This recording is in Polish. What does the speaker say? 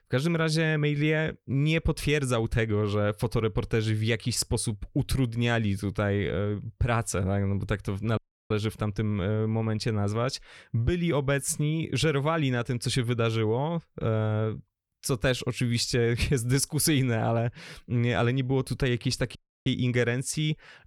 W każdym razie Mailie nie potwierdzał tego, że fotoreporterzy w jakiś sposób utrudniali tutaj e, pracę, tak? No, bo tak to w, należy w tamtym e, momencie nazwać. Byli obecni, żerowali na tym, co się wydarzyło. E, co też oczywiście jest dyskusyjne, ale nie, ale nie było tutaj jakiejś takiej ingerencji,